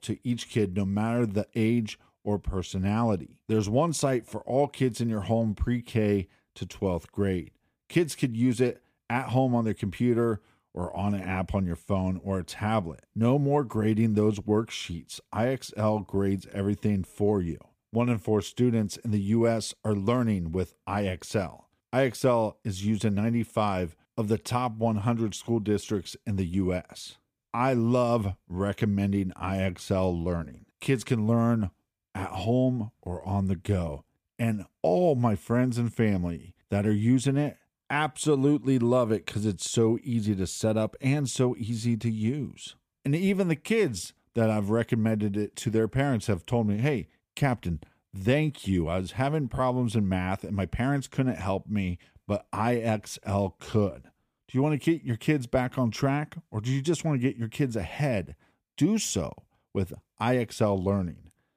to each kid no matter the age or personality there's one site for all kids in your home pre-k to 12th grade kids could use it at home on their computer or on an app on your phone or a tablet no more grading those worksheets ixl grades everything for you one in four students in the u.s are learning with ixl ixl is used in 95 of the top 100 school districts in the u.s i love recommending ixl learning kids can learn at home or on the go. And all my friends and family that are using it absolutely love it because it's so easy to set up and so easy to use. And even the kids that I've recommended it to their parents have told me, hey, Captain, thank you. I was having problems in math and my parents couldn't help me, but IXL could. Do you want to get your kids back on track or do you just want to get your kids ahead? Do so with IXL Learning.